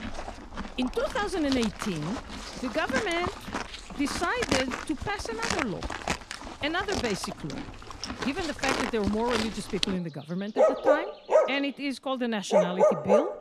In 2018, the government decided to pass another law, another basic law, given the fact that there were more religious people in the government at the time. And it is called the Nationality Bill,